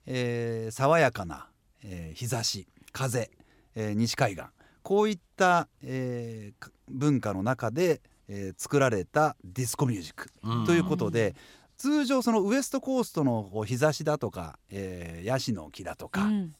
えー、爽やかな、えー、日差し風、えー、西海岸こういった、えー、文化の中で、えー、作られたディスコミュージックということで。通常そのウエストコーストの日差しだとかヤシ、えー、の木だとか